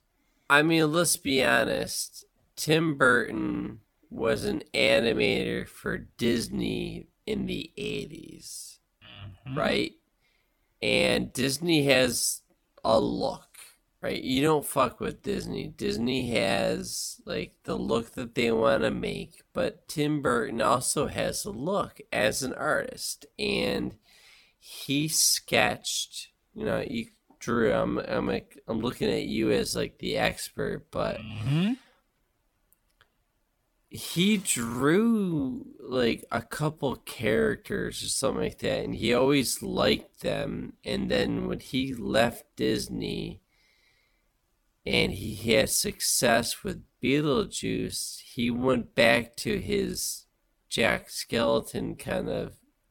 I mean, let's be honest. Tim Burton was an animator for Disney in the 80s, mm-hmm. right? And Disney has a look, right? You don't fuck with Disney. Disney has like the look that they want to make. But Tim Burton also has a look as an artist, and he sketched, you know, you drew. I'm, i I'm, I'm looking at you as like the expert, but mm-hmm. he drew like a couple characters or something like that, and he always liked them. And then when he left Disney, and he had success with Beetlejuice, he went back to his Jack Skeleton kind of